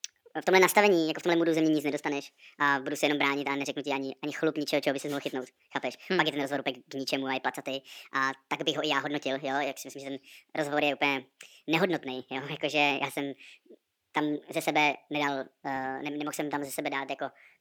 v tomhle nastavení, jako v tomhle můdu země nic nedostaneš a budu se jenom bránit a neřeknu ti ani, ani chlup ničeho, čeho by se mohl chytnout. Chápeš? Hmm. Pak je ten rozhovor úplně k, k ničemu a je placatý a tak bych ho i já hodnotil, jo? Jak si myslím, že ten rozhovor je úplně nehodnotný, jo? Jakože já jsem tam ze sebe nedal, nemohl jsem tam ze sebe dát jako